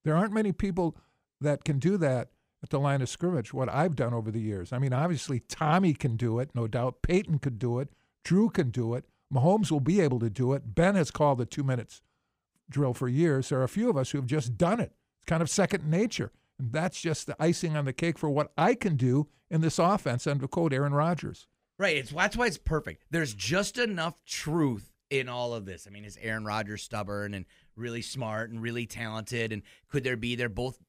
There aren't many people that can do that at the line of scrimmage, what I've done over the years. I mean, obviously, Tommy can do it. No doubt. Peyton could do it. Drew can do it. Mahomes will be able to do it. Ben has called the two minutes drill for years, there are a few of us who have just done it. It's kind of second nature. And that's just the icing on the cake for what I can do in this offense, and to of quote Aaron Rodgers. Right. It's that's why it's perfect. There's just enough truth in all of this. I mean, is Aaron Rodgers stubborn and really smart and really talented? And could there be there both